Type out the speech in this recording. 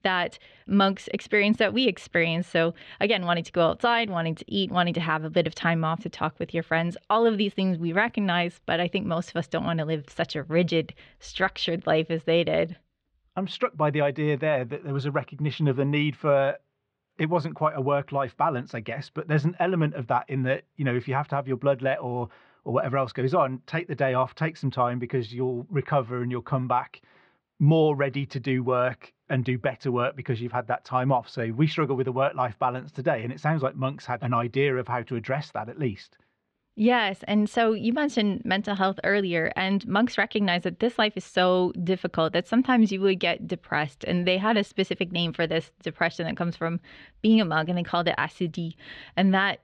That monks experience that we experience. So again, wanting to go outside, wanting to eat, wanting to have a bit of time off to talk with your friends—all of these things we recognize. But I think most of us don't want to live such a rigid, structured life as they did. I'm struck by the idea there that there was a recognition of the need for—it wasn't quite a work-life balance, I guess—but there's an element of that in that you know, if you have to have your bloodlet or or whatever else goes on, take the day off, take some time because you'll recover and you'll come back more ready to do work and do better work because you've had that time off. So we struggle with the work-life balance today. And it sounds like monks had an idea of how to address that at least. Yes. And so you mentioned mental health earlier. And monks recognize that this life is so difficult that sometimes you would get depressed. And they had a specific name for this depression that comes from being a monk. And they called it acidity. And that